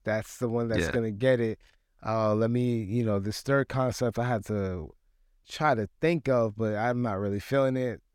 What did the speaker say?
that's the one that's yeah. going to get it. Uh, let me, you know, this third concept I had to try to think of, but I'm not really feeling it.